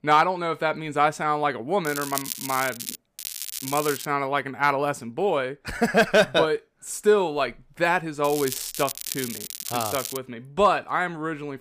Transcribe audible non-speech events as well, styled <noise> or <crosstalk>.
Now I don't know if that means I sound like a woman or my my mother sounded like an adolescent boy, <laughs> but still, like that has always stuck to me, and huh. stuck with me. But I am originally